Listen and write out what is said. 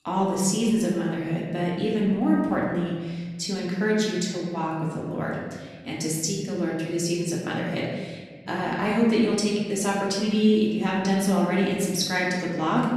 all the seasons of motherhood, but even more importantly, to encourage you to walk with the Lord and to seek the Lord through the seasons of motherhood. Uh, I hope that you'll take this opportunity, if you haven't done so already, and subscribe to the blog.